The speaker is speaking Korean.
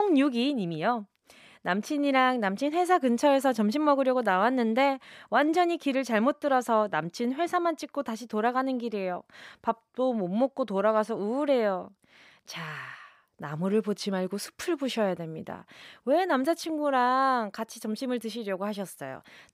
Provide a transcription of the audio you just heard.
님이요. 남친이랑 남친 회사 근처에서 점심 먹으려고 나왔는데, 완전히 길을 잘못 들어서 남친 회사만 찍고 다시 돌아가는 길이에요. 밥도 못 먹고 돌아가서 우울해요. 자. 나무를 보지 말고 숲을 보셔야 됩니다. 왜 남자친구랑 같이 점심을 드시려고 하셨어요?